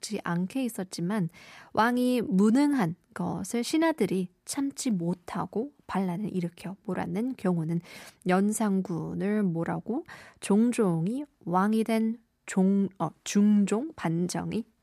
않게 있었지만 왕이 무능한 이것을 신하들이 참지 못하고 반란을 일으켜 몰았는 경우는 연상군을 몰하고 종종이 왕이 된 종, 어, 중종 반정이